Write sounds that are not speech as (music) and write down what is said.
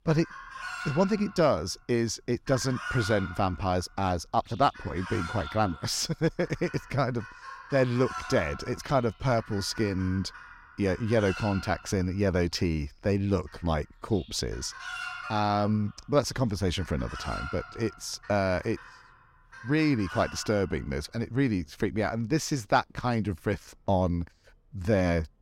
But it, the one thing it does is it doesn't present vampires as up to that point being quite glamorous. (laughs) it's kind of they look dead. It's kind of purple skinned, yeah, yellow contacts in, yellow tea. They look like corpses. Um Well, that's a conversation for another time. But it's uh it's, Really, quite disturbing, this, and it really freaked me out. And this is that kind of riff on their